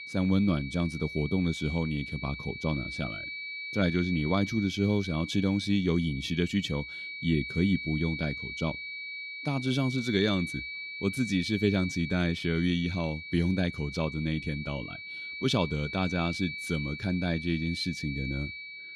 像温暖这样子的活动的时候，你也可以把口罩拿下来。再来就是你外出的时候，想要吃东西、有饮食的需求，也可以不用戴口罩。大致上是这个样子。我自己是非常期待十二月一号不用戴口罩的那一天到来。不晓得大家是怎么看待这件事情的呢